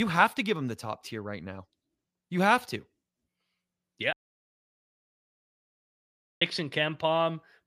have to give them the top tier right now. You have to. Yeah, six in kempom bartorvic